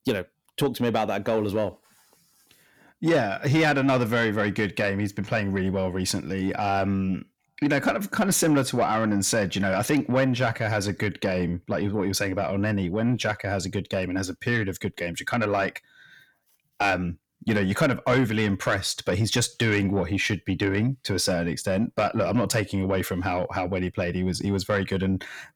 you know talk to me about that goal as well yeah he had another very very good game he's been playing really well recently um you know, kind of, kind of similar to what Aaron and said, you know, I think when jacker has a good game, like what you were saying about oneni when jacker has a good game and has a period of good games, you're kind of like, um, you know, you're kind of overly impressed, but he's just doing what he should be doing to a certain extent. But look, I'm not taking away from how, how well he played. He was, he was very good. And